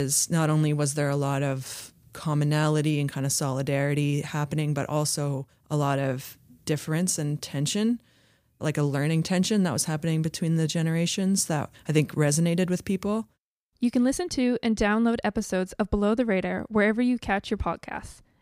not only was there a lot of commonality and kind of solidarity happening, but also a lot of difference and tension, like a learning tension that was happening between the generations that I think resonated with people. You can listen to and download episodes of Below the Radar wherever you catch your podcasts.